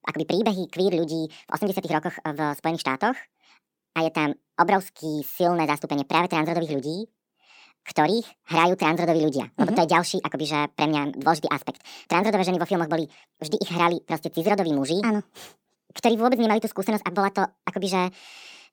akoby príbehy queer ľudí v 80. rokoch v Spojených štátoch a je tam obrovský silné zastúpenie práve transrodových ľudí, ktorých hrajú transrodoví ľudia. Lebo to je ďalší, akoby, že pre mňa dôležitý aspekt. Transrodové ženy vo filmoch boli, vždy ich hrali proste cizrodoví muži. Áno. Ktorí vôbec nemali tú skúsenosť a bola to akoby, že